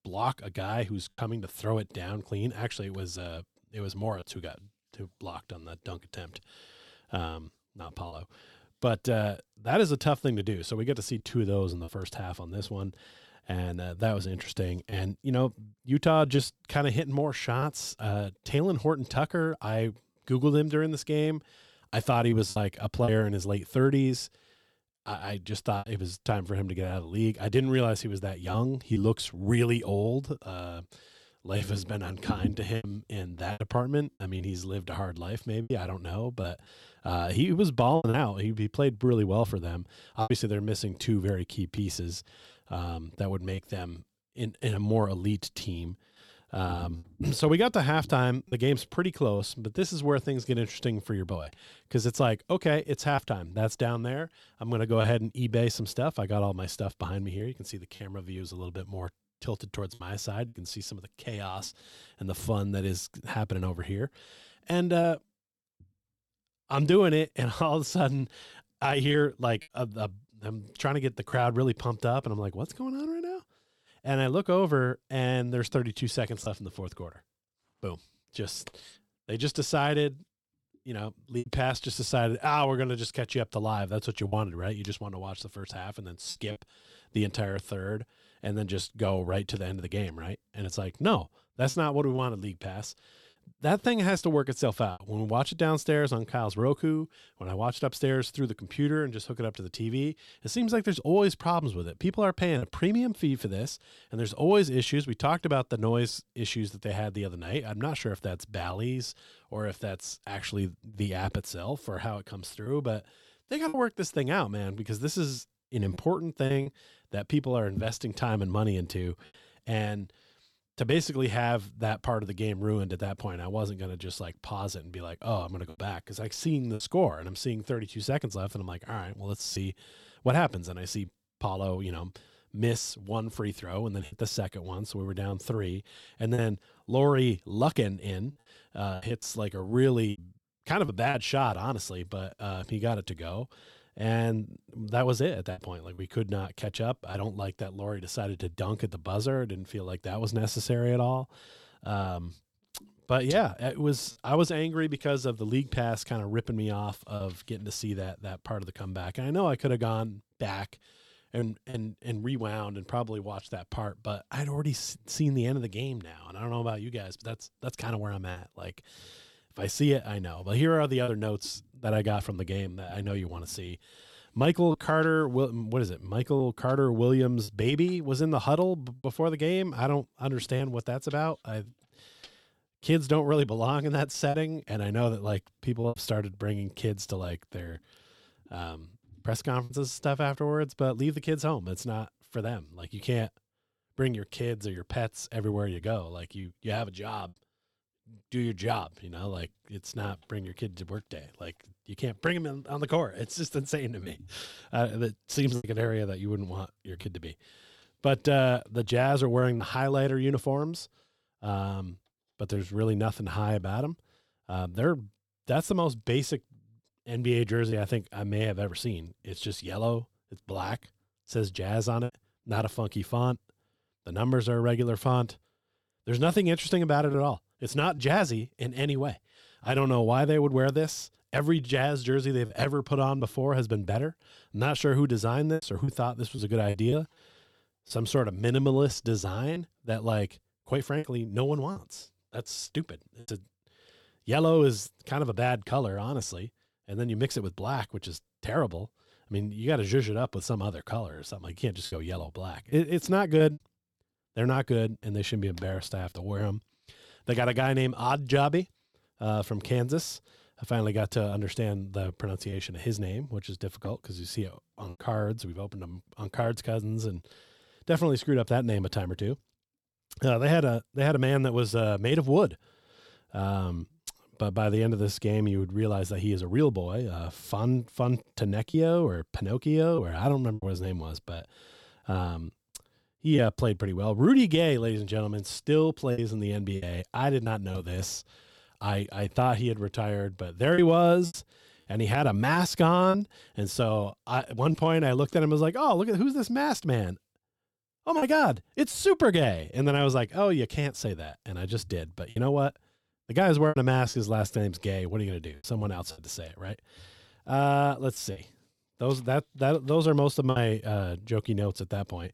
block a guy who's coming to throw it down clean. Actually, it was uh, it was Moritz who got to blocked on that dunk attempt, um, not Paulo. But uh, that is a tough thing to do. So we get to see two of those in the first half on this one. And uh, that was interesting. And, you know, Utah just kind of hitting more shots. Uh, Taylor Horton Tucker, I Googled him during this game. I thought he was like a player in his late 30s. I-, I just thought it was time for him to get out of the league. I didn't realize he was that young. He looks really old. Uh, Life has been unkind to him in that department. I mean, he's lived a hard life, maybe. I don't know, but uh, he was balling out. He, he played really well for them. Obviously, they're missing two very key pieces um, that would make them in, in a more elite team. Um, so we got to halftime. The game's pretty close, but this is where things get interesting for your boy because it's like, okay, it's halftime. That's down there. I'm going to go ahead and eBay some stuff. I got all my stuff behind me here. You can see the camera view is a little bit more. Tilted towards my side. You can see some of the chaos and the fun that is happening over here. And uh, I'm doing it. And all of a sudden, I hear like a, a, I'm trying to get the crowd really pumped up. And I'm like, what's going on right now? And I look over, and there's 32 seconds left in the fourth quarter. Boom. Just, they just decided you know league pass just decided ah we're going to just catch you up to live that's what you wanted right you just want to watch the first half and then skip the entire third and then just go right to the end of the game right and it's like no that's not what we wanted league pass that thing has to work itself out when we watch it downstairs on kyle's roku when i watch it upstairs through the computer and just hook it up to the tv it seems like there's always problems with it people are paying a premium fee for this and there's always issues we talked about the noise issues that they had the other night i'm not sure if that's bally's or if that's actually the app itself or how it comes through but they gotta work this thing out man because this is an important thing that people are investing time and money into and to basically have that part of the game ruined at that point, I wasn't going to just like pause it and be like, oh, I'm going to go back. Cause I'm like seeing the score and I'm seeing 32 seconds left and I'm like, all right, well, let's see what happens. And I see Paulo, you know, miss one free throw and then hit the second one. So we were down three. And then Lori Luckin in uh, hits like a really big. Kind of a bad shot, honestly, but uh, he got it to go, and that was it at that point. Like we could not catch up. I don't like that. Lori decided to dunk at the buzzer. Didn't feel like that was necessary at all. Um, but yeah, it was. I was angry because of the league pass, kind of ripping me off of getting to see that that part of the comeback. And I know I could have gone back and and and rewound and probably watched that part. But I'd already s- seen the end of the game now, and I don't know about you guys, but that's that's kind of where I'm at. Like. If I see it, I know. But here are the other notes that I got from the game that I know you want to see. Michael Carter, what is it? Michael Carter Williams, baby, was in the huddle before the game. I don't understand what that's about. Kids don't really belong in that setting, and I know that like people have started bringing kids to like their um, press conferences and stuff afterwards. But leave the kids home. It's not for them. Like you can't bring your kids or your pets everywhere you go. Like you, you have a job. Do your job, you know. Like it's not bring your kid to work day. Like you can't bring him in on the court. It's just insane to me. That uh, seems like an area that you wouldn't want your kid to be. But uh, the Jazz are wearing the highlighter uniforms. Um, but there's really nothing high about them. Uh, they're that's the most basic NBA jersey I think I may have ever seen. It's just yellow. It's black. It says Jazz on it. Not a funky font. The numbers are a regular font. There's nothing interesting about it at all it's not jazzy in any way i don't know why they would wear this every jazz jersey they've ever put on before has been better i'm not sure who designed this or who thought this was a good idea some sort of minimalist design that like quite frankly no one wants that's stupid it's a yellow is kind of a bad color honestly and then you mix it with black which is terrible i mean you got to zhuzh it up with some other color or something you can't just go yellow black it, it's not good they're not good and they shouldn't be embarrassed to have to wear them they got a guy named odd Jobby, uh from Kansas. I finally got to understand the pronunciation of his name, which is difficult cuz you see it on cards. We've opened them on cards cousins and definitely screwed up that name a time or two. Uh, they had a they had a man that was uh, made of wood. Um, but by the end of this game you would realize that he is a real boy, uh Fun Fun or Pinocchio or I don't remember what his name was, but um he uh, played pretty well. Rudy Gay, ladies and gentlemen, still plays in the NBA. I did not know this. I, I thought he had retired, but there he was, and he had a mask on. And so I, at one point, I looked at him and was like, oh, look at who's this masked man? Oh my God, it's super gay. And then I was like, oh, you can't say that. And I just did. But you know what? The guy's wearing a mask. His last name's gay. What are you going to do? Someone else had to say it, right? Uh, let's see. Those that, that those are most of my uh, jokey notes. At that point,